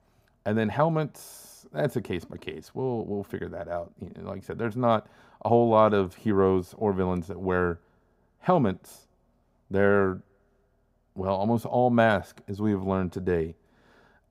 And then helmets, that's a case by case. We'll, we'll figure that out. Like I said, there's not a whole lot of heroes or villains that wear helmets. They're, well, almost all mask as we have learned today.